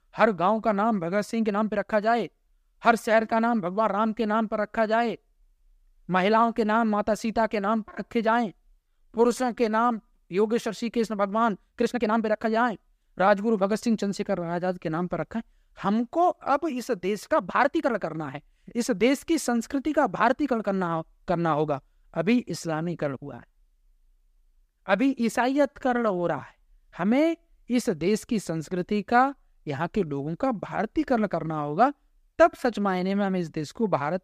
हर गांव का नाम भगत सिंह के नाम पर रखा जाए हर शहर का नाम भगवान राम के नाम पर रखा जाए महिलाओं के नाम माता सीता के नाम पर रखे जाए पुरुषों के नाम योगेश्वर श्री कृष्ण भगवान कृष्ण के नाम पर रखा जाए राजगुरु भगत सिंह चंद्रशेखर आजाद के नाम पर रखा हमको अब इस देश का भारतीकरण करना है इस देश की संस्कृति का भारतीकरण करना हो, करना होगा अभी इस्लामीकरण हुआ है अभी ईसाइत कर्ण हो रहा है हमें इस देश की संस्कृति का यहाँ के लोगों का भारतीकरण करना होगा तब सच मायने में हम इस देश को